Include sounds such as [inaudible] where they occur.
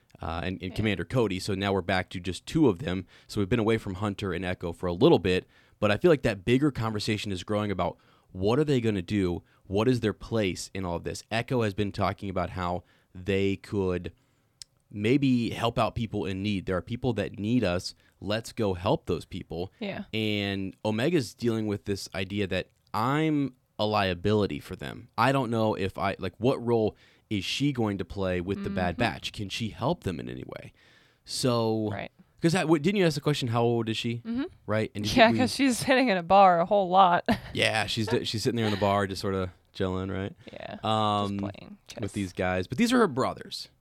and, and yeah. Commander Cody. So now we're back to just two of them. So we've been away from Hunter and Echo for a little bit. But I feel like that bigger conversation is growing about what are they going to do? What is their place in all of this? Echo has been talking about how they could maybe help out people in need. There are people that need us. Let's go help those people. Yeah. And Omega's dealing with this idea that I'm. A liability for them. I don't know if I like. What role is she going to play with mm-hmm. the Bad Batch? Can she help them in any way? So right, because didn't you ask the question? How old is she? Mm-hmm. Right? And yeah, because she's sitting in a bar a whole lot. Yeah, she's [laughs] she's sitting there in the bar just sort of chilling, right? Yeah, um, with these guys. But these are her brothers.